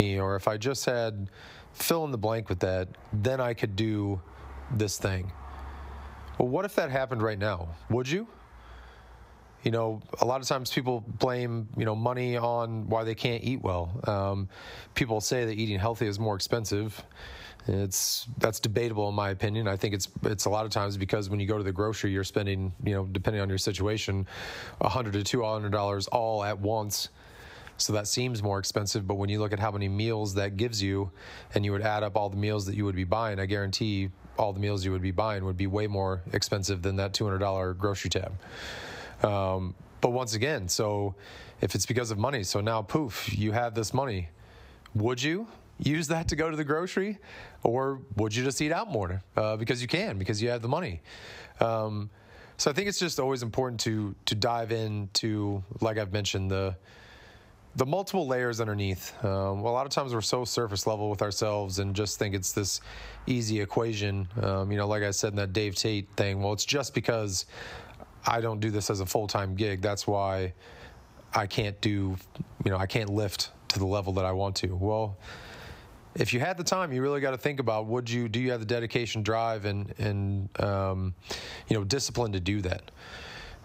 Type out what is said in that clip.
or if i just had fill in the blank with that, then i could do this thing. well, what if that happened right now? would you? you know, a lot of times people blame, you know, money on why they can't eat well. Um, People say that eating healthy is more expensive. It's, that's debatable in my opinion. I think it's, it's a lot of times because when you go to the grocery, you're spending, you know, depending on your situation, $100 to $200 all at once. So that seems more expensive. But when you look at how many meals that gives you and you would add up all the meals that you would be buying, I guarantee all the meals you would be buying would be way more expensive than that $200 grocery tab. Um, but once again, so if it's because of money, so now poof, you have this money. Would you use that to go to the grocery, or would you just eat out more? Uh, because you can, because you have the money. Um, so I think it's just always important to to dive into, like I've mentioned, the the multiple layers underneath. Um, a lot of times we're so surface level with ourselves and just think it's this easy equation. Um, you know, like I said in that Dave Tate thing. Well, it's just because I don't do this as a full time gig. That's why I can't do. You know, I can't lift to the level that i want to well if you had the time you really got to think about would you do you have the dedication drive and and um, you know discipline to do that